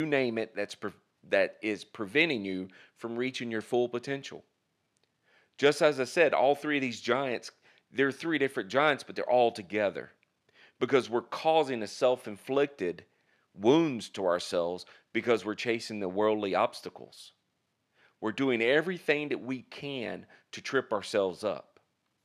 name it that's pre- that is preventing you from reaching your full potential. Just as I said, all three of these giants, they're three different giants, but they're all together because we're causing a self-inflicted wounds to ourselves because we're chasing the worldly obstacles. We're doing everything that we can to trip ourselves up.